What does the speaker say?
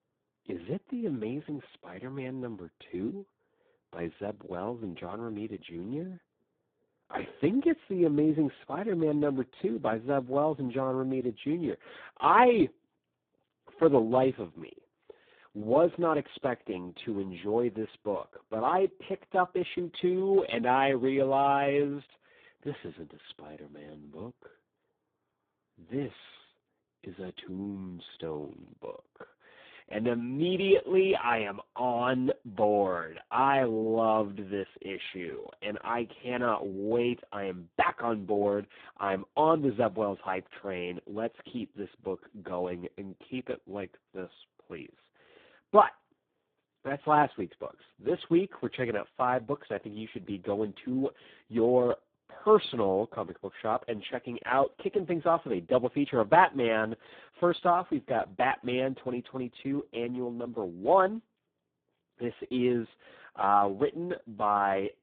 is it The Amazing Spider-Man number 2 by Zeb Wells and John Romita Jr.? I think it's The Amazing Spider-Man number 2 by Zeb Wells and John Romita Jr. I for the life of me was not expecting to enjoy this book, but I picked up issue 2 and I realized this isn't a Spider-Man book. This is a tombstone book. And immediately I am on board. I loved this issue. And I cannot wait. I am back on board. I'm on the Zeb Wells hype train. Let's keep this book going and keep it like this, please. But that's last week's books. This week we're checking out five books. And I think you should be going to your personal comic book shop and checking out kicking things off with a double feature of batman first off we've got batman 2022 annual number one this is uh, written by